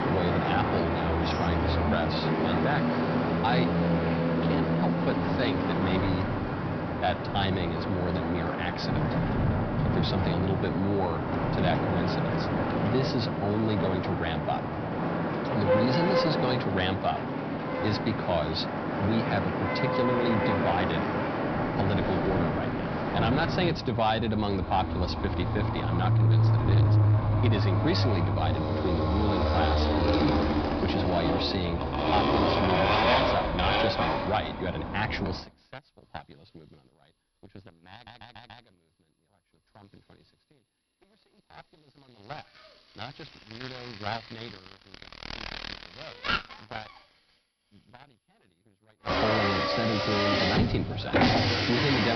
the way that Apple now is trying to suppress Glenn Beck. I can't help but think that maybe that timing is more than mere accident, that there's something a little bit more to that coincidence. This is only going to ramp up. And the reason this is going to ramp up is because we have a particularly divided political order right now. And I'm not saying it's divided among the populace 50 50. I'm not convinced that it is. It is increasingly divided between the ruling class and the people, which is why you're seeing populist movements rise up, not just on the right. You had an actual successful populist movement on the right, which was the MAGA movement in the election of Trump in 2016. But you're seeing populism on the left. Not just weirdo Ralph Nader, who gets 3% of the vote, but Bobby Kennedy, who's right now polling at 17 to 19% within the